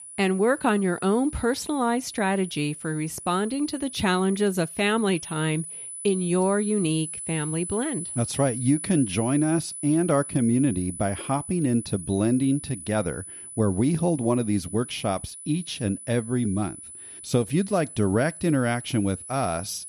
and work on your own personalized strategy for responding to the challenges of family time in your unique family blend. That's right. You can join us and our community by hopping into Blending Together, where we hold one of these workshops each and every month. So, if you'd like direct interaction with us